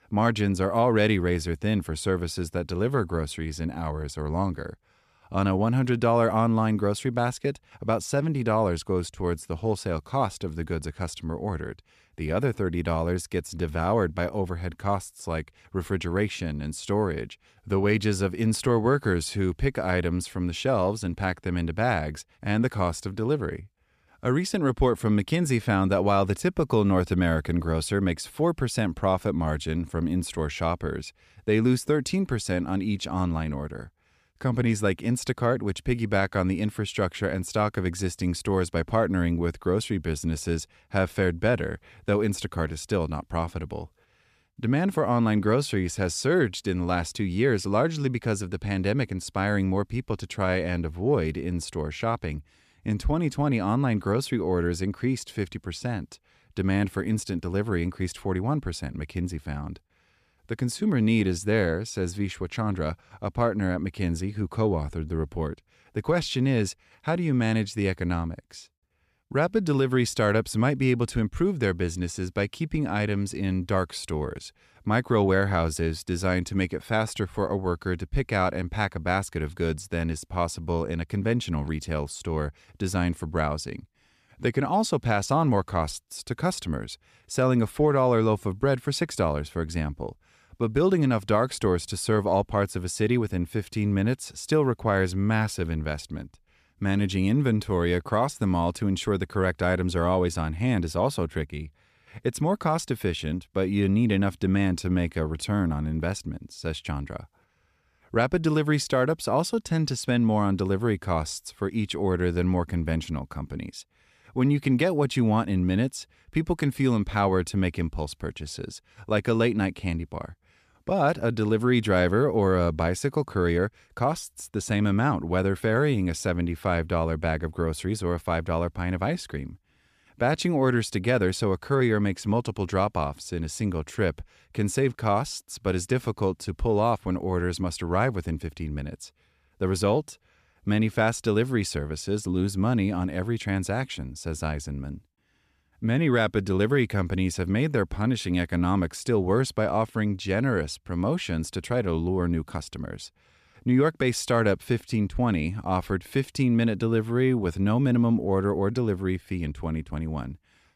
Margins are already razor thin for services that deliver groceries in hours or longer. On a $100 online grocery basket, about $70 goes towards the wholesale cost of the goods a customer ordered. The other $30 gets devoured by overhead costs like refrigeration and storage, the wages of in store workers who pick items from the shelves and pack them into bags, and the cost of delivery. A recent report from McKinsey found that while the typical North American grocer makes 4% profit margin from in store shoppers, they lose 13% on each online order. Companies like Instacart, which piggyback on the infrastructure and stock of existing stores by partnering with grocery businesses, have fared better, though Instacart is still not profitable. Demand for online groceries has surged in the last two years, largely because of the pandemic inspiring more people to try and avoid in store shopping. In 2020, online grocery orders increased 50%. Demand for instant delivery increased 41%, McKinsey found. The consumer need is there, says Vishwachandra, a partner at McKinsey who co-authored the report. The question is, how do you manage the economics? Rapid delivery startups might be able to improve their businesses by keeping items in dark stores, micro warehouses designed to make it faster for a worker to pick out and pack a basket of goods than is possible in a conventional retail store designed for browsing. They can also pass on more costs to customers, selling a $4 loaf of bread for $6, for example. But building enough dark stores to serve all parts of a city within 15 minutes still requires massive investment. Managing inventory across them all to ensure the correct items are always on hand is also tricky. It's more cost efficient, but you need enough demand to make a return on investment, says Chandra. Rapid delivery startups also tend to spend more on delivery costs for each order than more conventional companies. When you can get what you want in minutes, people can feel empowered to make impulse purchases, like a late night candy bar. But a delivery driver or a bicycle courier costs the same amount whether ferrying a seventy five dollar bag of groceries or a five dollar pint of ice cream. Batching orders together so a courier makes multiple drop offs in a single trip can save costs but is difficult to pull off when orders must arrive within fifteen minutes. The result? Many fast delivery services lose money on every transaction, says Eisenman. Many rapid delivery companies have made their punishing economics still worse by offering generous promotions to try to lure new customers. New York-based startup 1520 offered 15-minute delivery with no minimum order or delivery fee in 2021.